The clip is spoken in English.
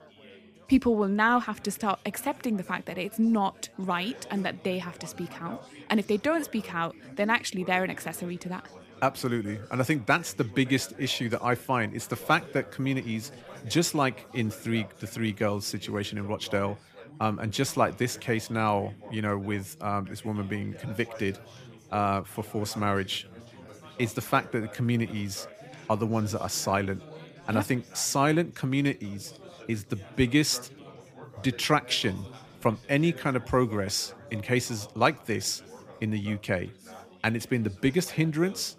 People will now have to start accepting the fact that it's not right and that they have to speak out. And if they don't speak out, then actually they're an accessory to that. Absolutely. And I think that's the biggest issue that I find it's the fact that communities, just like in three the three girls situation in Rochdale, um, and just like this case now, you know, with um, this woman being convicted uh, for forced marriage, is the fact that the communities are the ones that are silent. And yeah. I think silent communities. Is the biggest detraction from any kind of progress in cases like this in the UK. And it's been the biggest hindrance